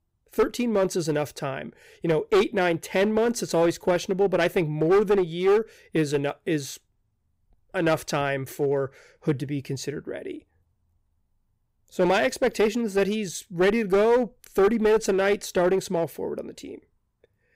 Thirteen months is enough time. You know, eight, 9, 10 months it's always questionable, but I think more than a year is enough is enough time for Hood to be considered ready. So my expectation is that he's ready to go thirty minutes a night, starting small forward on the team